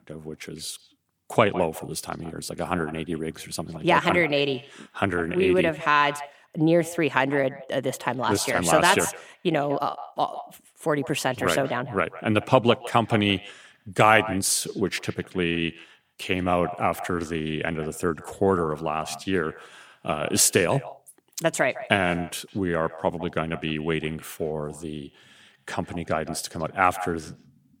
which is Quite low for this time of year. It's like 180 rigs or something like that. Yeah, 180. 180. We would have had near 300 this time last year. So that's you know uh, 40 percent or so down. Right. And the public company guidance, which typically came out after the end of the third quarter of last year, uh, is stale. That's right. And we are probably going to be waiting for the company guidance to come out after